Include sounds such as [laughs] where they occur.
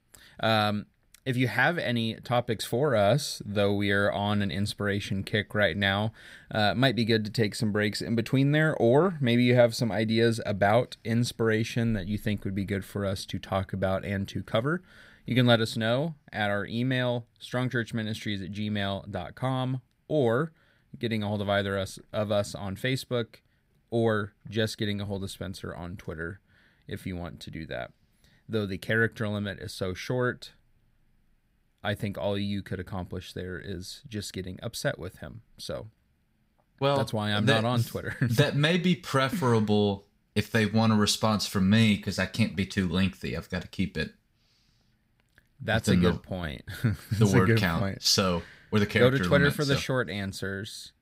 Um, if you have any topics for us though we are on an inspiration kick right now uh, might be good to take some breaks in between there or maybe you have some ideas about inspiration that you think would be good for us to talk about and to cover you can let us know at our email strongchurchministries at gmail.com or getting a hold of either us of us on facebook or just getting a hold of spencer on twitter if you want to do that though the character limit is so short i think all you could accomplish there is just getting upset with him so well that's why i'm that, not on twitter [laughs] that may be preferable if they want a response from me cuz i can't be too lengthy i've got to keep it that's a good the, point the [laughs] word count point. so or the character go to twitter limit, for so. the short answers